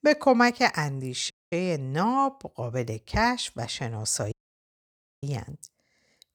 به کمک اندیشه ناب قابل کشف و شناسایی